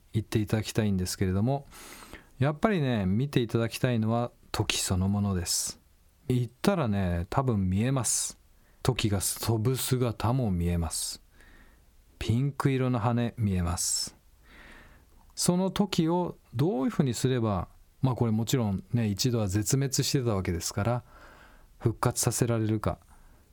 行っていただきたいんですけれどもやっぱりね見ていただきたいのは時そのものです行ったらね多分見えます時が飛ぶ姿も見えますピンク色の羽見えますその時をどういう風うにすればまあこれもちろんね一度は絶滅してたわけですから復活させられるか